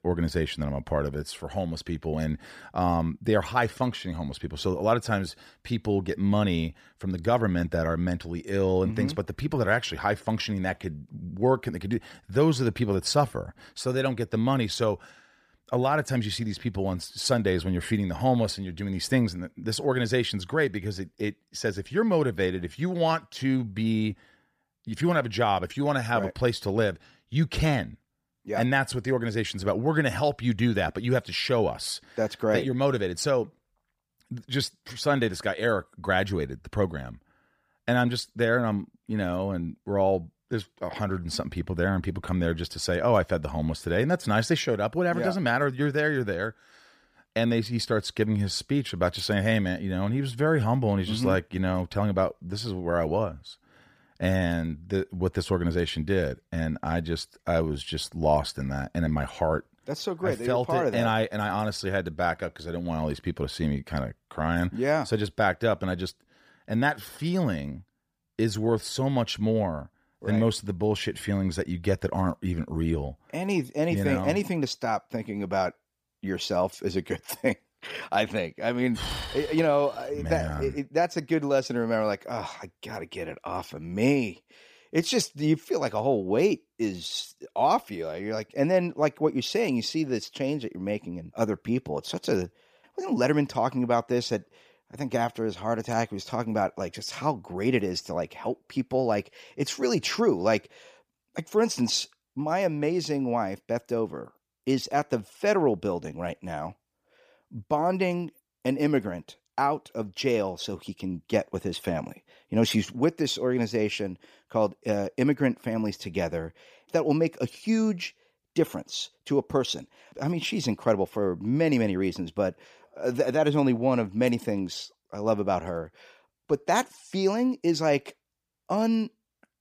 organization that I'm a part of. It's for homeless people and um, they are high functioning homeless people. So a lot of times people get money from the government that are mentally ill and mm-hmm. things, but the people that are actually high functioning that could work and they could do, those are the people that suffer. So they don't get the money. So a lot of times you see these people on Sundays when you're feeding the homeless and you're doing these things. And the, this organization is great because it, it says if you're motivated, if you want to be, if you want to have a job, if you want to have right. a place to live, you can. Yeah. And that's what the organization's about. We're going to help you do that, but you have to show us that's great. that you're motivated. So, just Sunday, this guy Eric graduated the program, and I'm just there, and I'm you know, and we're all there's a hundred and something people there, and people come there just to say, oh, I fed the homeless today, and that's nice. They showed up, whatever, yeah. it doesn't matter. You're there, you're there, and they he starts giving his speech about just saying, hey, man, you know, and he was very humble, and he's just mm-hmm. like you know, telling about this is where I was. And the what this organization did, and I just I was just lost in that and in my heart, that's so great. I they felt part it of that. and i and I honestly had to back up because I didn't want all these people to see me kind of crying, yeah, so I just backed up, and I just and that feeling is worth so much more right. than most of the bullshit feelings that you get that aren't even real any anything you know? anything to stop thinking about yourself is a good thing. I think. I mean, you know, that, that's a good lesson to remember. Like, oh, I gotta get it off of me. It's just you feel like a whole weight is off you. You're like, and then like what you're saying, you see this change that you're making in other people. It's such a was Letterman talking about this that I think after his heart attack he was talking about like just how great it is to like help people. Like it's really true. Like like for instance, my amazing wife Beth Dover is at the Federal Building right now. Bonding an immigrant out of jail so he can get with his family. You know, she's with this organization called uh, Immigrant Families Together that will make a huge difference to a person. I mean, she's incredible for many, many reasons, but uh, th- that is only one of many things I love about her. But that feeling is like un